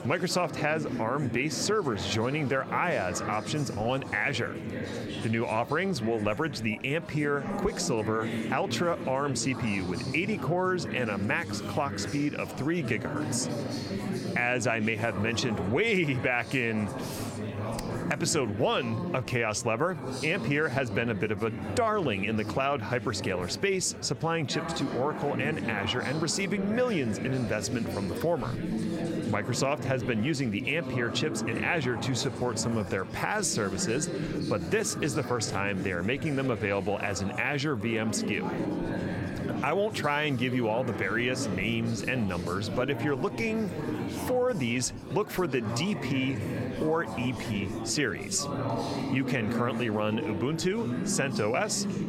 Microsoft has ARM based servers joining their IaaS options on Azure the new offerings will leverage the ampere quicksilver ultra arm cpu with 80 cores and a max clock speed of 3 ghz as i may have mentioned way back in episode 1 of chaos lever ampere has been a bit of a darling in the cloud hyperscaler space supplying chips to oracle and azure and receiving millions in investment from the former Microsoft has been using the Ampere chips in Azure to support some of their PaaS services, but this is the first time they are making them available as an Azure VM SKU. I won't try and give you all the various names and numbers, but if you're looking for these, look for the DP or EP series. You can currently run Ubuntu, CentOS,